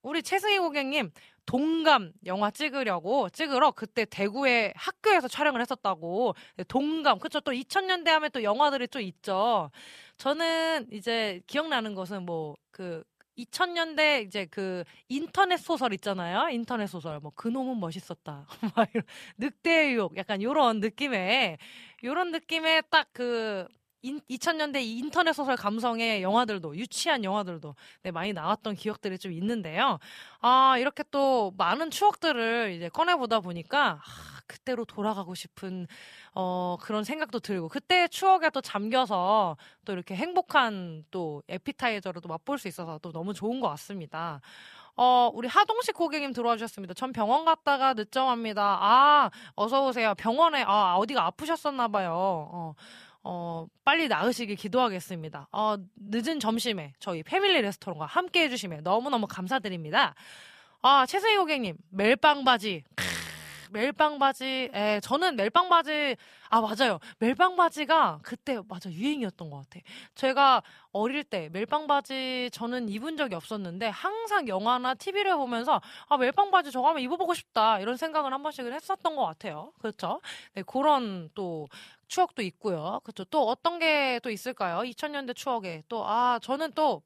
우리 최승희 고객님, 동감 영화 찍으려고, 찍으러 그때 대구에 학교에서 촬영을 했었다고. 동감. 그렇죠. 또 2000년대 하면 또 영화들이 좀 있죠. 저는 이제 기억나는 것은 뭐, 그, 2000년대, 이제, 그, 인터넷 소설 있잖아요. 인터넷 소설. 뭐, 그놈은 멋있었다. 막, 이런, 늑대의 욕. 약간, 요런 느낌의, 요런 느낌의 딱 그, 인, 2000년대 인터넷 소설 감성의 영화들도, 유치한 영화들도, 네, 많이 나왔던 기억들이 좀 있는데요. 아, 이렇게 또, 많은 추억들을 이제 꺼내보다 보니까, 하... 그 때로 돌아가고 싶은, 어, 그런 생각도 들고, 그 때의 추억에 또 잠겨서 또 이렇게 행복한 또 에피타이저로도 맛볼 수 있어서 또 너무 좋은 것 같습니다. 어, 우리 하동식 고객님 들어와 주셨습니다. 전 병원 갔다가 늦잠합니다. 아, 어서오세요. 병원에, 아, 어디가 아프셨었나봐요. 어, 어, 빨리 나으시길 기도하겠습니다. 어, 늦은 점심에 저희 패밀리 레스토랑과 함께 해주시면 너무너무 감사드립니다. 아, 최승희 고객님, 멜빵 바지. 멜빵바지 예, 저는 멜빵바지 아 맞아요 멜빵바지가 그때 맞아 유행이었던 것 같아요 제가 어릴 때 멜빵바지 저는 입은 적이 없었는데 항상 영화나 TV를 보면서 아 멜빵바지 저거 한번 입어보고 싶다 이런 생각을 한 번씩은 했었던 것 같아요 그렇죠 네, 그런 또 추억도 있고요 그렇죠 또 어떤 게또 있을까요 2000년대 추억에 또아 저는 또